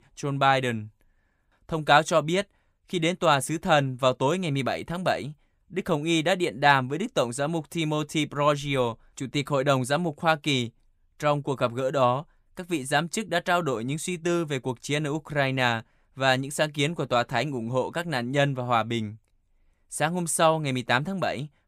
John Biden. Thông cáo cho biết, khi đến tòa sứ thần vào tối ngày 17 tháng 7, Đức Hồng Y đã điện đàm với Đức Tổng giám mục Timothy Progio, Chủ tịch Hội đồng giám mục Hoa Kỳ. Trong cuộc gặp gỡ đó, các vị giám chức đã trao đổi những suy tư về cuộc chiến ở Ukraine và những sáng kiến của tòa thánh ủng hộ các nạn nhân và hòa bình. Sáng hôm sau, ngày 18 tháng 7,